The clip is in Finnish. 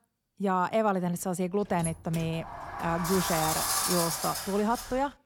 Ja Eva oli tehnyt sellaisia gluteenittomia äh, goucher